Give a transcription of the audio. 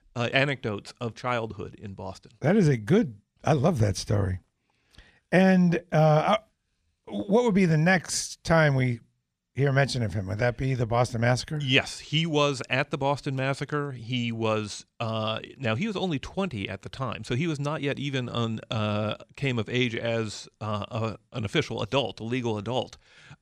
uh, anecdotes of childhood in Boston. That is a good i love that story and uh, what would be the next time we hear mention of him would that be the boston massacre yes he was at the boston massacre he was uh, now he was only 20 at the time so he was not yet even on uh, came of age as uh, a, an official adult a legal adult